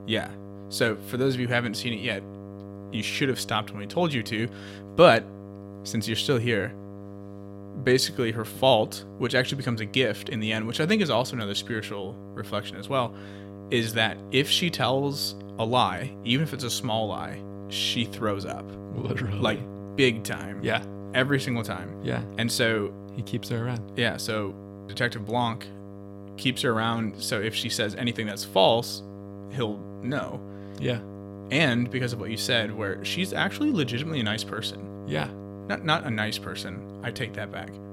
yeah, so for those of you who haven't seen it yet, you should have stopped when we told you to, but since you're still here. Basically, her fault, which actually becomes a gift in the end, which I think is also another spiritual reflection as well, is that if she tells a lie, even if it's a small lie, she throws up. Literally. Like big time. Yeah. Every single time. Yeah. And so. He keeps her around. Yeah. So, Detective Blanc keeps her around. So, if she says anything that's false, he'll know. Yeah. And because of what you said, where she's actually legitimately a nice person. Yeah. Not, not a nice person I take that back